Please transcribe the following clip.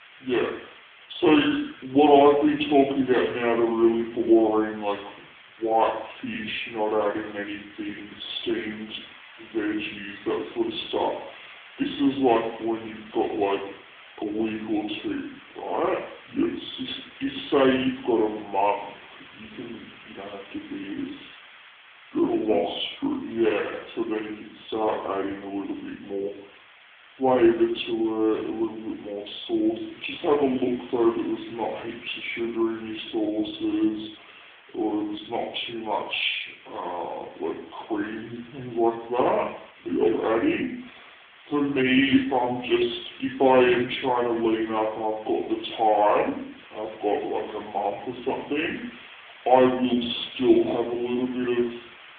yeah. So what I've been talking about now the really boring like white fish, not adding anything, steamed veggies, that sort of stuff. This is like when you've got like a week or two, right? Yes. If, if say you've got a month, you can you don't have to be as full on. Strict. Yeah, so then you can start adding a little bit more flavor to it a little bit more sauce just have a look though that there's not heaps of sugar in your sauces or there's not too much uh, like creams and things like that that yep. you're adding for me if I'm just if I am trying to lean up and I've got the time I've got like a month or something I will still have a little bit of